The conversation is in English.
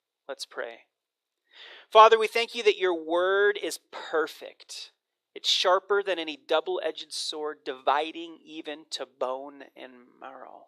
Let's pray. Father, we thank you that your word is perfect, it's sharper than any double edged sword, dividing even to bone and marrow.